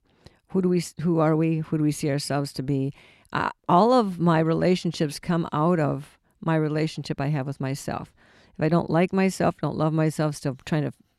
Who do we? Who are we? Who do we see ourselves to be? Uh, all of my relationships come out of my relationship I have with myself. If I don't like myself, don't love myself, still trying to